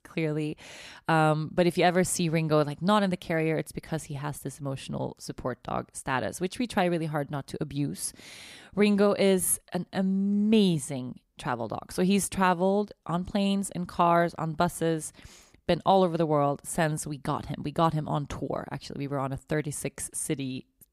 clearly. Um, but if you ever see Ringo like not in the carrier, it's because he has this emotional support dog status, which we try really hard not to abuse. Ringo is an amazing travel dog. So he's traveled on planes and cars, on buses, been all over the world since we got him. We got him on tour. Actually, we were on a 36 city tour.